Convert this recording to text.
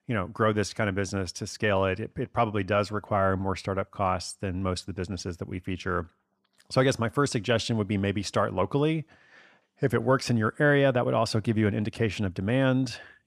you know grow this kind of business to scale it it, it probably does require more startup costs than most of the businesses that we feature so i guess my first suggestion would be maybe start locally if it works in your area that would also give you an indication of demand